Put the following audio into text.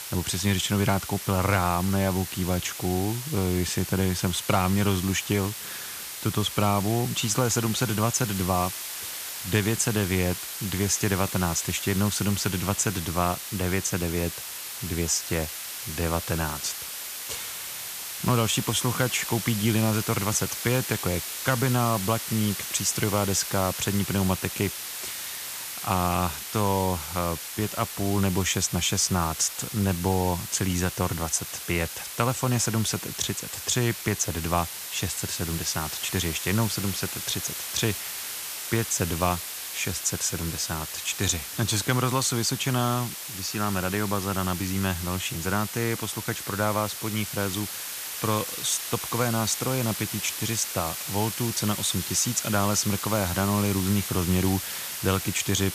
nebo přesně řečeno by rád koupil rám na javu kývačku, jestli tady jsem správně rozluštil tuto zprávu. Číslo je 722 909 219, ještě jednou 722 909 219. No další posluchač koupí díly na Zetor 25, jako je kabina, blatník, přístrojová deska, přední pneumatiky. A to 5,5 nebo 6 na 16 nebo celý Zetor 25. Telefon je 733 502 674, ještě jednou 733 502. 674. Na Českém rozhlasu Vysočená vysíláme Radio a nabízíme další inzeráty. Posluchač prodává spodní frézu pro stopkové nástroje na 400 V, cena 8000 a dále smrkové hranoly různých rozměrů, délky 4,